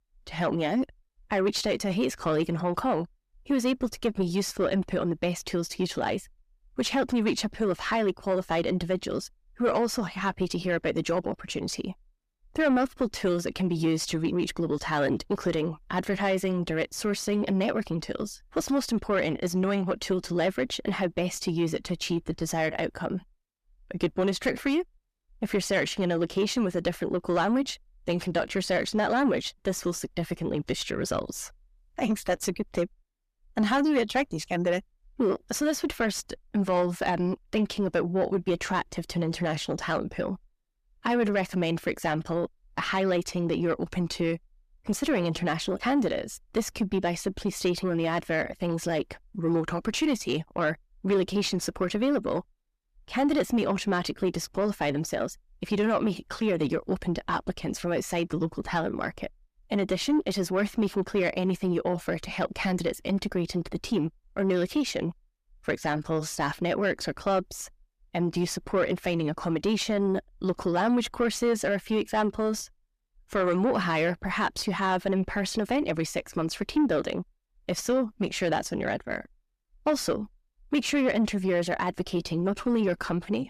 To help me out, I reached out to a colleague in Hong Kong. who was able to give me useful input on the best tools to utilize. Which helped me reach a pool of highly qualified individuals who are also happy to hear about the job opportunity. There are multiple tools that can be used to reach global talent, including advertising, direct sourcing, and networking tools. What's most important is knowing what tool to leverage and how best to use it to achieve the desired outcome. A good bonus trick for you? If you're searching in a location with a different local language, then conduct your search in that language. This will significantly boost your results. Thanks, that's a good tip. And how do we attract these candidates? So, this would first involve um, thinking about what would be attractive to an international talent pool. I would recommend, for example, a highlighting that you're open to considering international candidates. This could be by simply stating on the advert things like remote opportunity or relocation support available. Candidates may automatically disqualify themselves if you do not make it clear that you're open to applicants from outside the local talent market. In addition, it is worth making clear anything you offer to help candidates integrate into the team or New location, for example, staff networks or clubs? Um, do you support in finding accommodation? Local language courses are a few examples. For a remote hire, perhaps you have an in person event every six months for team building. If so, make sure that's on your advert. Also, make sure your interviewers are advocating not only your company,